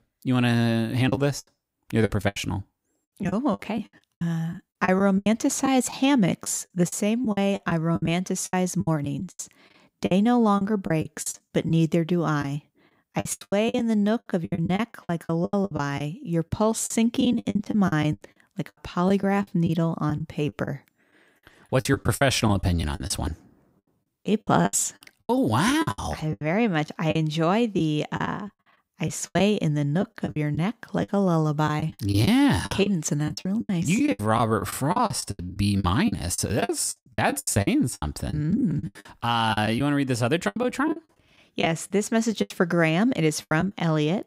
you wanna handle this you're the professional. oh okay uh, i romanticize hammocks the same way i romanticize mornings day no longer breaks but neither do i. I sway in the nook of your neck like a lullaby, your pulse sinking into mine like a polygraph needle on paper. What's your professional opinion on this one? A plus. Oh wow. I very much I enjoy the uh I sway in the nook of your neck like a lullaby. Yeah. Cadence, and that's real nice. You gave Robert Frost a B minus. So that's that's saying something. Mm. Uh you want to read this other trombotron? Yes, this message is for Graham. It is from Elliot.